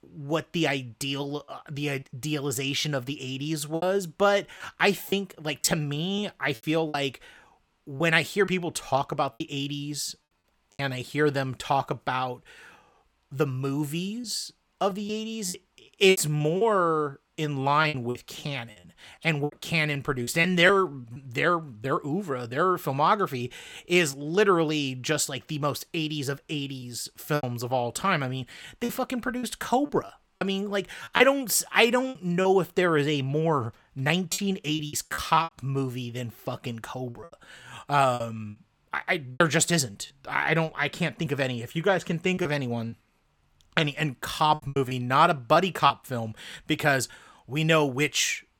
what the ideal the idealization of the 80s was but i think like to me i feel like when i hear people talk about the 80s and i hear them talk about the movies of the 80s it's more In line with canon and what Canon produced, and their their their oeuvre, their filmography is literally just like the most eighties of eighties films of all time. I mean, they fucking produced Cobra. I mean, like I don't I don't know if there is a more nineteen eighties cop movie than fucking Cobra. Um, I, I there just isn't. I don't I can't think of any. If you guys can think of anyone, any and cop movie, not a buddy cop film, because we know which